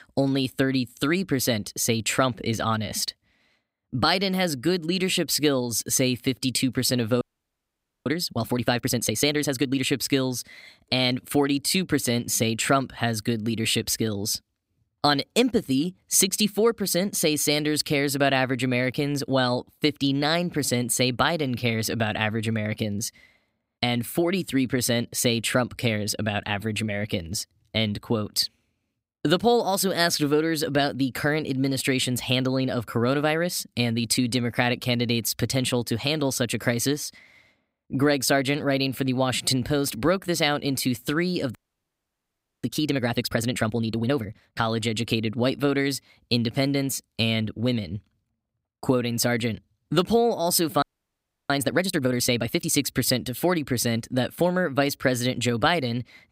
only 33 percent say Trump is honest. Biden has good leadership skills, say 52% of voters, while 45% say Sanders has good leadership skills, and 42% say Trump has good leadership skills. On empathy, 64% say Sanders cares about average Americans, while 59% say Biden cares about average Americans, and 43% say Trump cares about average Americans. End quote. The poll also asked voters about the current administration's handling of coronavirus and the two Democratic candidates' potential to handle such a crisis. Greg Sargent, writing for the Washington Post, broke this out into three of the key demographics President Trump will need to win over college educated white voters, independents, and women. Quoting Sargent, the poll also finds that registered voters say by 56% to 40% that former Vice President Joe Biden,